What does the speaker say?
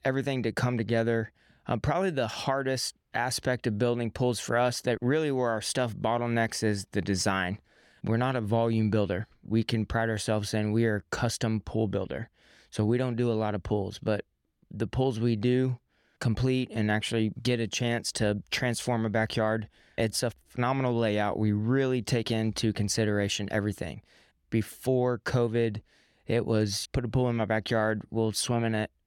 everything to come together. Uh, probably the hardest aspect of building pools for us that really were our stuff bottlenecks is the design. We're not a volume builder. We can pride ourselves in we are a custom pool builder. So we don't do a lot of pools, but the pools we do complete and actually get a chance to transform a backyard, it's a phenomenal layout. We really take into consideration everything. Before COVID, it was put a pool in my backyard. We'll swim in it